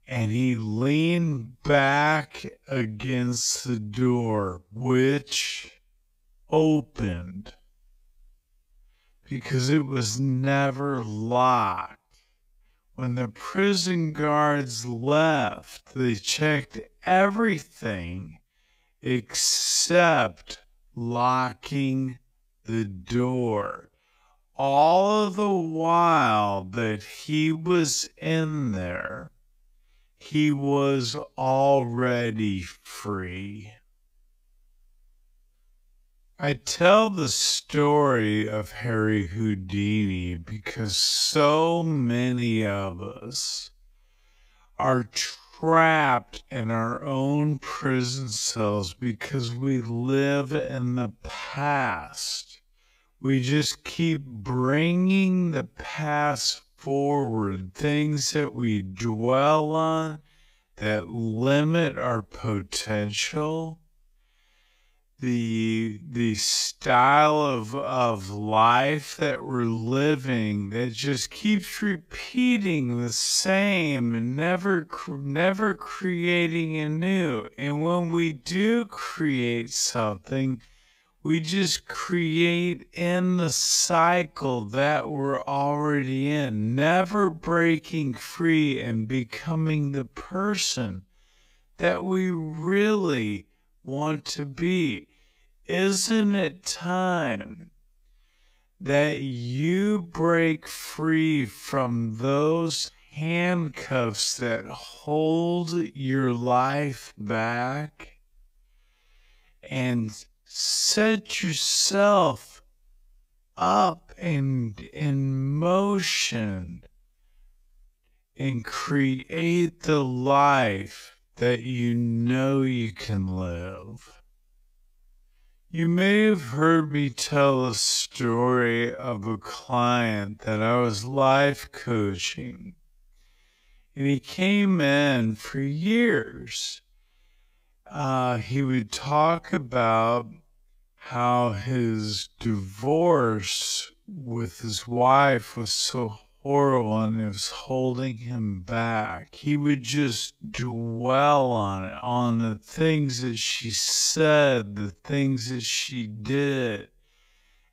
and he leaned back against the door, which opened. Because it was never locked. When the prison guards left, they checked everything except locking the door. All of the while that he was in there, he was already free. I tell the story of Harry Houdini because so many of us are trapped in our own prison cells because we live in the past. We just keep bringing the past forward, things that we dwell on that limit our potential. The, the style of, of life that we're living that just keeps repeating the same and never never creating a new. And when we do create something, we just create in the cycle that we're already in, never breaking free and becoming the person that we really want to be. Isn't it time that you break free from those handcuffs that hold your life back and set yourself up and in motion and create the life that you know you can live? you may have heard me tell a story of a client that i was life coaching and he came in for years uh, he would talk about how his divorce with his wife was so horrible and it was holding him back he would just dwell on it on the things that she said the things that she did